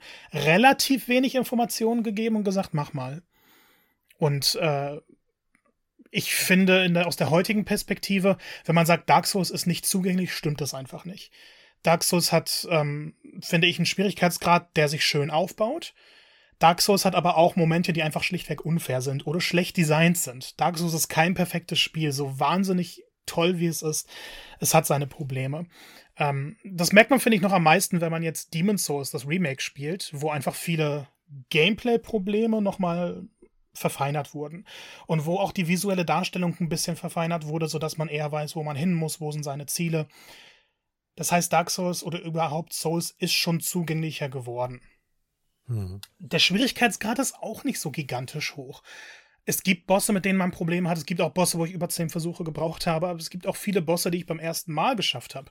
relativ wenig Informationen gegeben und gesagt, mach mal. Und äh, ich finde in der, aus der heutigen Perspektive, wenn man sagt, Dark Souls ist nicht zugänglich, stimmt das einfach nicht. Dark Souls hat, ähm, finde ich, einen Schwierigkeitsgrad, der sich schön aufbaut. Dark Souls hat aber auch Momente, die einfach schlichtweg unfair sind oder schlecht designt sind. Dark Souls ist kein perfektes Spiel, so wahnsinnig toll wie es ist, es hat seine Probleme. Ähm, das merkt man finde ich noch am meisten, wenn man jetzt Demon Souls, das Remake, spielt, wo einfach viele Gameplay-Probleme nochmal Verfeinert wurden und wo auch die visuelle Darstellung ein bisschen verfeinert wurde, sodass man eher weiß, wo man hin muss, wo sind seine Ziele. Das heißt, Dark Souls oder überhaupt Souls ist schon zugänglicher geworden. Hm. Der Schwierigkeitsgrad ist auch nicht so gigantisch hoch. Es gibt Bosse, mit denen man Probleme hat. Es gibt auch Bosse, wo ich über zehn Versuche gebraucht habe. Aber es gibt auch viele Bosse, die ich beim ersten Mal geschafft habe.